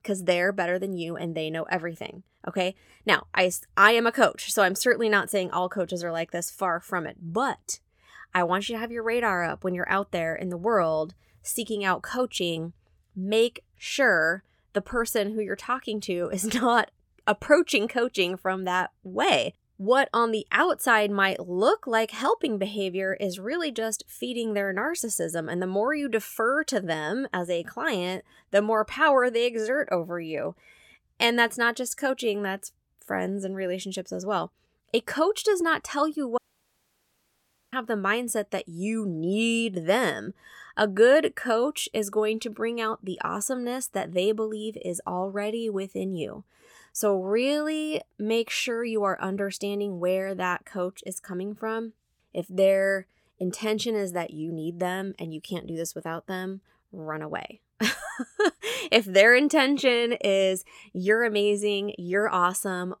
cuz they're better than you and they know everything. Okay? Now, I I am a coach, so I'm certainly not saying all coaches are like this far from it, but I want you to have your radar up when you're out there in the world seeking out coaching. Make sure the person who you're talking to is not Approaching coaching from that way. What on the outside might look like helping behavior is really just feeding their narcissism. And the more you defer to them as a client, the more power they exert over you. And that's not just coaching, that's friends and relationships as well. A coach does not tell you what have the mindset that you need them. A good coach is going to bring out the awesomeness that they believe is already within you. So, really make sure you are understanding where that coach is coming from. If their intention is that you need them and you can't do this without them, run away. if their intention is you're amazing, you're awesome,